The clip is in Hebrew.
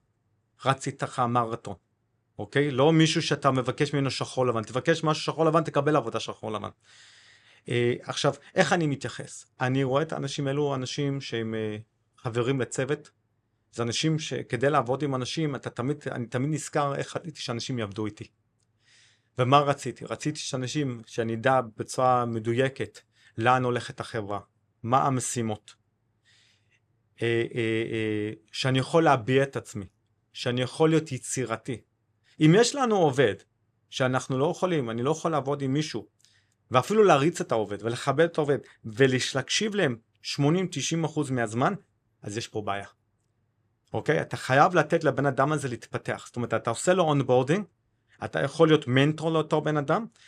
רץ איתך מרתון, אוקיי? לא מישהו שאתה מבקש ממנו שחור לבן, תבקש משהו שחור לבן, תקבל עבודה שחור לבן. עכשיו, איך אני מתייחס? אני רואה את האנשים האלו, אנשים שהם חברים לצוות, זה אנשים שכדי לעבוד עם אנשים, אתה תמיד, אני תמיד נזכר איך חליתי שאנשים יאבדו איתי. ומה רציתי? רציתי שאנשים, שאני אדע בצורה מדויקת לאן הולכת החברה, מה המשימות, שאני יכול להביע את עצמי, שאני יכול להיות יצירתי. אם יש לנו עובד שאנחנו לא יכולים, אני לא יכול לעבוד עם מישהו ואפילו להריץ את העובד ולכבד את העובד ולהקשיב להם 80-90% מהזמן, אז יש פה בעיה, אוקיי? אתה חייב לתת לבן אדם הזה להתפתח. זאת אומרת, אתה עושה לו אונבורדינג אתה יכול להיות מנטרו לאותו בן אדם,